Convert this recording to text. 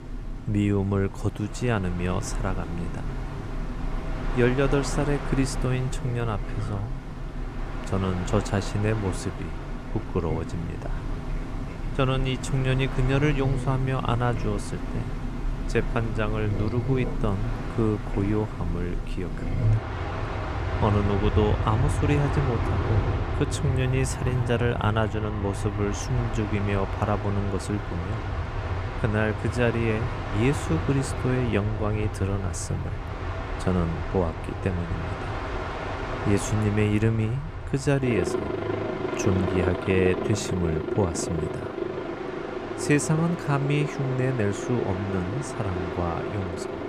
미움을 거두지 않으며 살아갑니다. 18살의 그리스도인 청년 앞에서 저는 저 자신의 모습이 부끄러워집니다. 저는 이 청년이 그녀를 용서하며 안아주었을 때, 재판장을 누르고 있던 그 고요함을 기억합니다. 어느 누구도 아무 소리하지 못하고 그 청년이 살인자를 안아주는 모습을 숨죽이며 바라보는 것을 보며 그날 그 자리에 예수 그리스도의 영광이 드러났음을 저는 보았기 때문입니다. 예수님의 이름이 그 자리에서 존귀하게 되심을 보았습니다. 세상은 감히 흉내 낼수 없는 사랑과 용서.